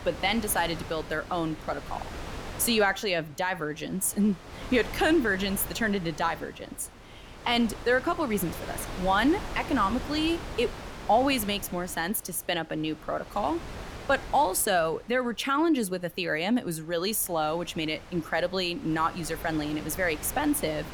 but then decided to build their own protocol. So you actually have divergence and you had convergence that turned into divergence. And there are a couple of reasons for this. One, economically, it always makes more sense to spin up a new protocol. But also, there were challenges with Ethereum. It was really slow, which made it incredibly not user friendly, and it was very expensive,